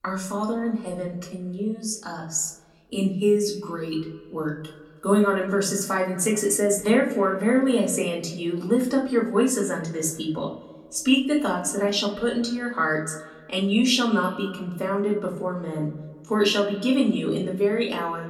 our Father in heaven can use us in his great work. Going on in verses 5 and 6, it says, Therefore, verily I say unto you, lift up your voices unto this people, speak the thoughts that I shall put into your hearts, and you shall not be confounded before men. For it shall be given you in the very hour,